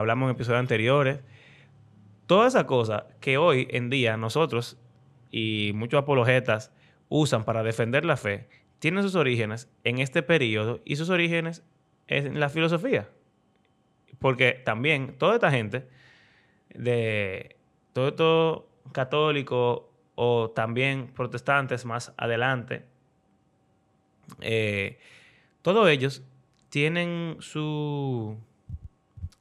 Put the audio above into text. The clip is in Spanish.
en episodios anteriores, toda esa cosa que hoy en día nosotros y muchos apologetas usan para defender la fe, tiene sus orígenes en este periodo y sus orígenes es en la filosofía. Porque también toda esta gente, de, todo esto católico, o también protestantes más adelante, eh, todos ellos tienen su,